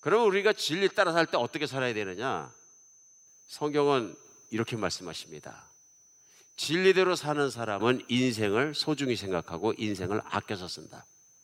그러면 우리가 진리 따라 살때 어떻게 살아야 되느냐? 성경은 이렇게 말씀하십니다. 진리대로 사는 사람은 인생을 소중히 생각하고 인생을 아껴서 쓴다.